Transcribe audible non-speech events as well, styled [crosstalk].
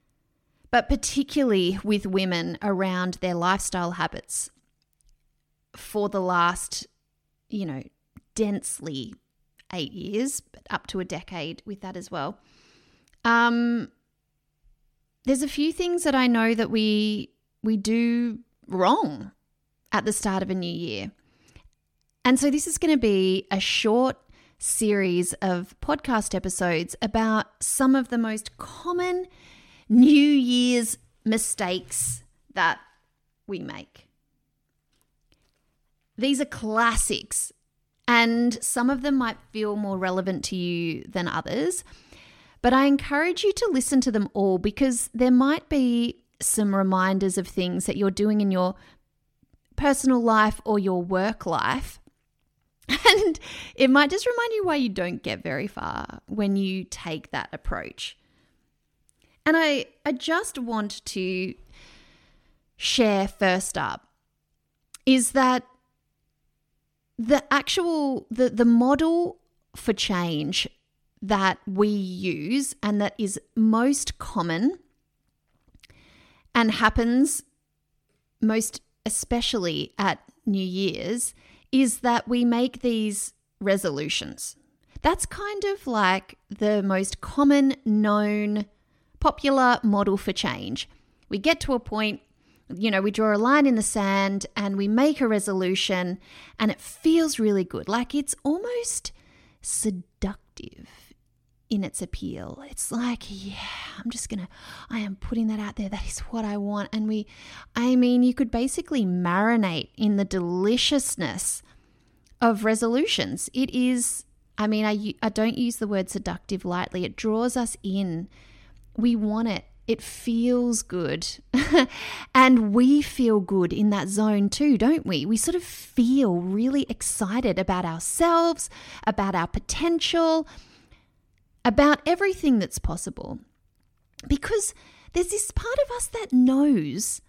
but particularly with women around their lifestyle habits for the last you know densely 8 years but up to a decade with that as well um there's a few things that i know that we we do wrong at the start of a new year and so this is going to be a short Series of podcast episodes about some of the most common New Year's mistakes that we make. These are classics, and some of them might feel more relevant to you than others, but I encourage you to listen to them all because there might be some reminders of things that you're doing in your personal life or your work life. And it might just remind you why you don't get very far when you take that approach. And I I just want to share first up is that the actual the, the model for change that we use and that is most common and happens most especially at New Year's. Is that we make these resolutions. That's kind of like the most common, known, popular model for change. We get to a point, you know, we draw a line in the sand and we make a resolution and it feels really good. Like it's almost seductive. In its appeal. It's like, yeah, I'm just gonna, I am putting that out there. That is what I want. And we, I mean, you could basically marinate in the deliciousness of resolutions. It is, I mean, I I don't use the word seductive lightly, it draws us in. We want it, it feels good. [laughs] and we feel good in that zone too, don't we? We sort of feel really excited about ourselves, about our potential. About everything that's possible because there's this part of us that knows